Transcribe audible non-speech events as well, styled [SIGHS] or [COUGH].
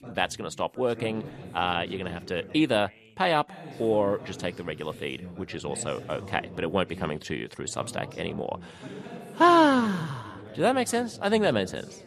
That's going to stop working. Uh, you're going to have to either pay up or just take the regular feed, which is also okay. But it won't be coming to you through Substack anymore. [SIGHS] Did that make sense? I think that made sense.